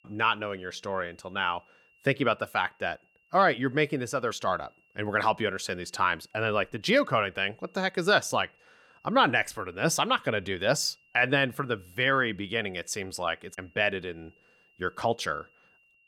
not knowing your story until now, thinking about the fact that, all right, you're making this other startup and we're going to help you understand these times. And then like the geocoding thing, what the heck is this? Like, I'm not an expert in this. I'm not going to do this. And then from the very beginning, it seems like it's embedded in your culture